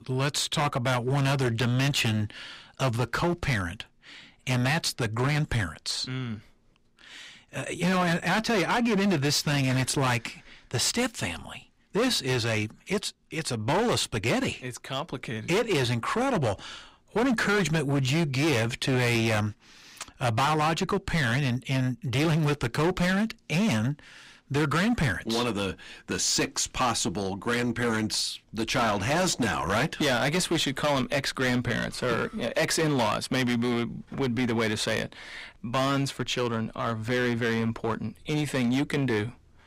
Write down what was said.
let's talk about one other dimension of the co-parent and that's the grandparents mm. uh, you know and, and i tell you i get into this thing and it's like the step family this is a it's it's a bowl of spaghetti. It's complicated. It is incredible. What encouragement would you give to a um, a biological parent in, in dealing with the co-parent and their grandparents? One of the the six possible grandparents the child has now, right? Yeah, I guess we should call them ex-grandparents or ex-in-laws. Maybe would be the way to say it. Bonds for children are very very important. Anything you can do